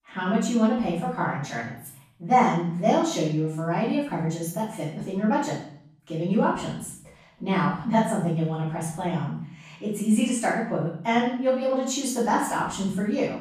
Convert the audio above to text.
how much you want to pay for car insurance, then they'll show you a variety of coverages that fit within your budget. Giving you options. Now, that's something you'll want to press play on. It's easy to start a quote, and you'll be able to choose the best option for you